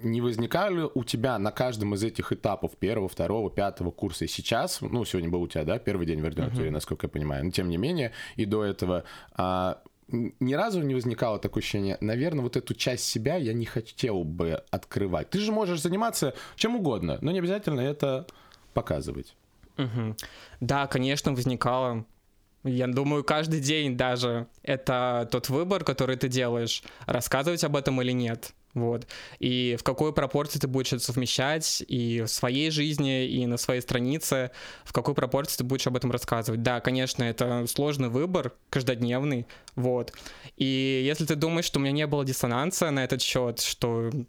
не возникали у тебя на каждом из этих этапов, первого, второго, пятого курса, и сейчас, ну сегодня был у тебя, да, первый день в uh-huh. насколько я понимаю, но тем не менее, и до этого... А, ни разу не возникало такое ощущение, наверное, вот эту часть себя я не хотел бы открывать. Ты же можешь заниматься чем угодно, но не обязательно это показывать. Uh-huh. Да, конечно, возникало. Я думаю, каждый день даже это тот выбор, который ты делаешь. Рассказывать об этом или нет. Вот. И в какой пропорции ты будешь это совмещать и в своей жизни, и на своей странице, в какой пропорции ты будешь об этом рассказывать? Да, конечно, это сложный выбор, каждодневный. Вот. И если ты думаешь, что у меня не было диссонанса на этот счет, что